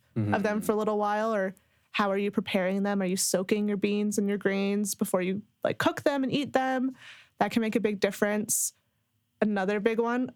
of them for a little while or how are you preparing them? Are you soaking your beans and your grains before you like cook them and eat them? That can make a big difference. Another big one: